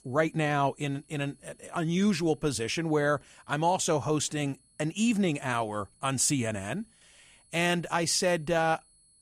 right now in in an, an unusual position where I'm also hosting an evening hour on CNN, and I said. uh